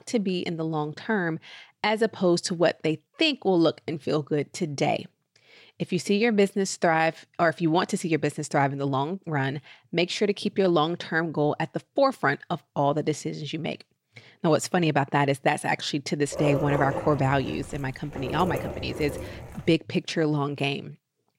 to be in the long-term as opposed to what they think will look and feel good today. If you see your business thrive, or if you want to see your business thrive in the long run, make sure to keep your long-term goal at the forefront of all the decisions you make. Now, what's funny about that is that's actually, to this day, one of our core values in my company, all my companies, is big picture, long game.